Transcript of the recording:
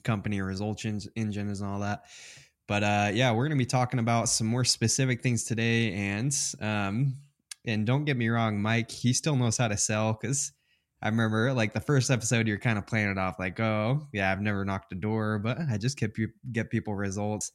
company, Results Engine, and all that, but uh, yeah, we're gonna be talking about some more specific things today. And um, and don't get me wrong, Mike, he still knows how to sell. Cause I remember like the first episode, you're kind of playing it off, like, oh yeah, I've never knocked a door, but I just keep pe- get people results.